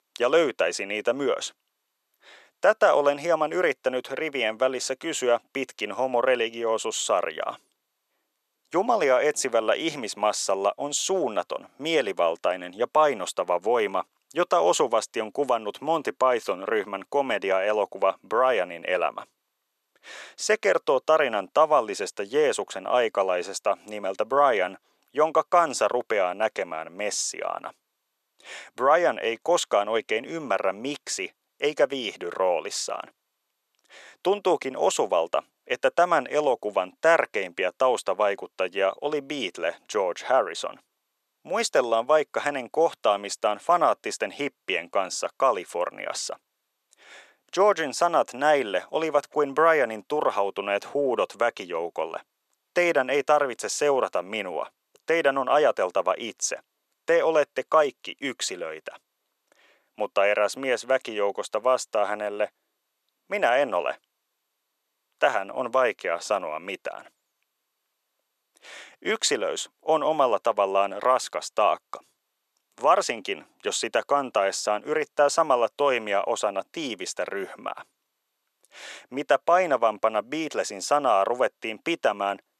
ja löytäisi niitä myös, Tätä olen hieman yrittänyt rivien välissä kysyä pitkin sarjaa. Jumalia etsivällä ihmismassalla on suunnaton, mielivaltainen ja painostava voima, jota osuvasti on kuvannut Monty Python-ryhmän komediaelokuva Brianin elämä. Se kertoo tarinan tavallisesta Jeesuksen aikalaisesta nimeltä Brian, jonka kansa rupeaa näkemään Messiaana. Brian ei koskaan oikein ymmärrä miksi eikä viihdy roolissaan. Tuntuukin osuvalta, että tämän elokuvan tärkeimpiä taustavaikuttajia oli Beatle George Harrison. Muistellaan vaikka hänen kohtaamistaan fanaattisten hippien kanssa Kaliforniassa. Georgein sanat näille olivat kuin Brianin turhautuneet huudot väkijoukolle. Teidän ei tarvitse seurata minua. Teidän on ajateltava itse. Te olette kaikki yksilöitä. Mutta eräs mies väkijoukosta vastaa hänelle, minä en ole. Tähän on vaikea sanoa mitään. Yksilöys on omalla tavallaan raskas taakka. Varsinkin, jos sitä kantaessaan yrittää samalla toimia osana tiivistä ryhmää. Mitä painavampana Beatlesin sanaa ruvettiin pitämään,